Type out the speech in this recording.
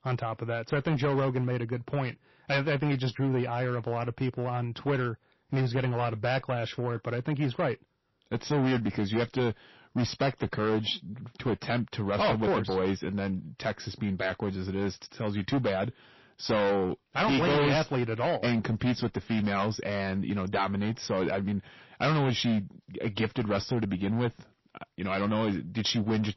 on top of that so i think joe rogan made a good point I, th- I think he just drew the ire of a lot of people on twitter and he was getting a lot of backlash for it but i think he's right it's so weird because you have to Respect the courage to attempt to wrestle oh, with the boys, and then Texas being backwards as it is tells you too bad. So, I don't he blame goes the athlete at all and competes with the females and you know dominates. So, I mean, I don't know, was she a gifted wrestler to begin with? You know, I don't know, did she win just